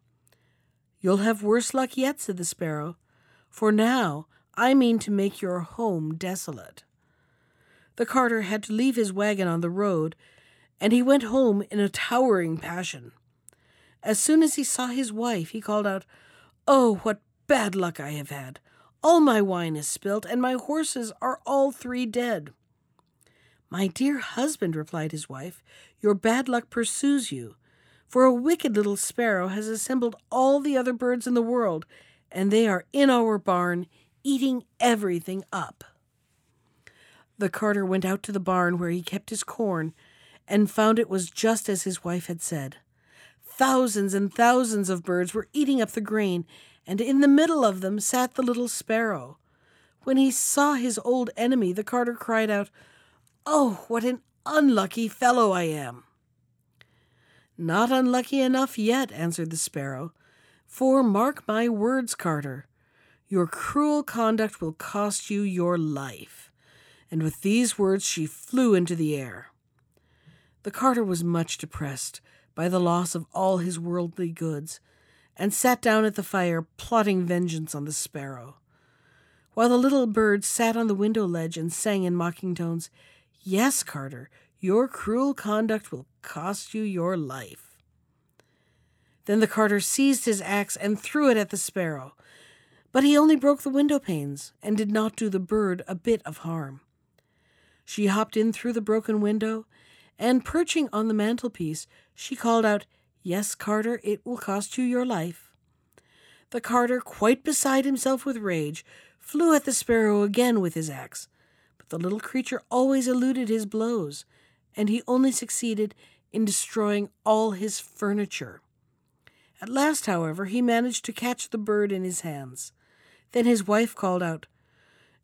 you'll have worse luck yet said the sparrow for now i mean to make your home desolate the carter had to leave his wagon on the road and he went home in a towering passion as soon as he saw his wife he called out oh what bad luck i have had all my wine is spilt and my horses are all three dead. "My dear husband replied his wife, your bad luck pursues you. For a wicked little sparrow has assembled all the other birds in the world, and they are in our barn eating everything up." The Carter went out to the barn where he kept his corn and found it was just as his wife had said thousands and thousands of birds were eating up the grain and in the middle of them sat the little sparrow when he saw his old enemy the carter cried out oh what an unlucky fellow i am not unlucky enough yet answered the sparrow for mark my words carter your cruel conduct will cost you your life and with these words she flew into the air the carter was much depressed by the loss of all his worldly goods, and sat down at the fire plotting vengeance on the sparrow, while the little bird sat on the window ledge and sang in mocking tones, Yes, Carter, your cruel conduct will cost you your life. Then the Carter seized his axe and threw it at the sparrow, but he only broke the window panes and did not do the bird a bit of harm. She hopped in through the broken window. And perching on the mantelpiece, she called out, Yes, Carter, it will cost you your life. The Carter, quite beside himself with rage, flew at the sparrow again with his axe. But the little creature always eluded his blows, and he only succeeded in destroying all his furniture. At last, however, he managed to catch the bird in his hands. Then his wife called out,